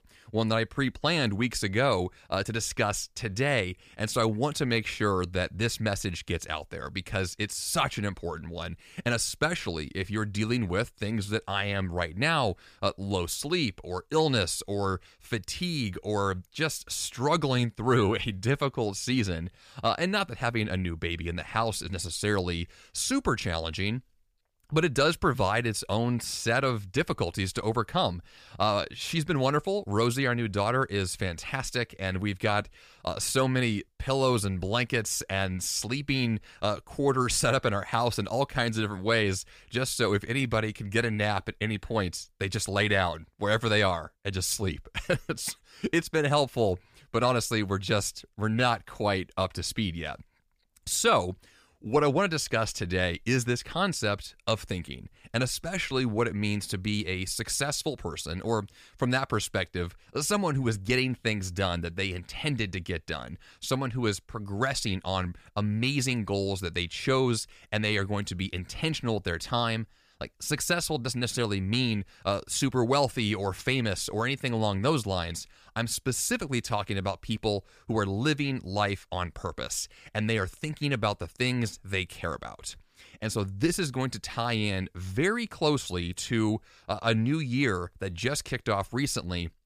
one that I pre planned weeks ago uh, to discuss today. And so I want to make sure that this message gets out there because it's such an important one. And especially if you're dealing with things that I am right now uh, low sleep, or illness, or fatigue, or just struggling through a difficult season. Uh, and not that having a new baby in the house is necessarily super challenging but it does provide its own set of difficulties to overcome uh, she's been wonderful rosie our new daughter is fantastic and we've got uh, so many pillows and blankets and sleeping uh, quarters set up in our house in all kinds of different ways just so if anybody can get a nap at any point they just lay down wherever they are and just sleep it's, it's been helpful but honestly we're just we're not quite up to speed yet so what I want to discuss today is this concept of thinking, and especially what it means to be a successful person, or from that perspective, someone who is getting things done that they intended to get done, someone who is progressing on amazing goals that they chose, and they are going to be intentional at their time. Like, successful doesn't necessarily mean uh, super wealthy or famous or anything along those lines. I'm specifically talking about people who are living life on purpose and they are thinking about the things they care about. And so, this is going to tie in very closely to uh, a new year that just kicked off recently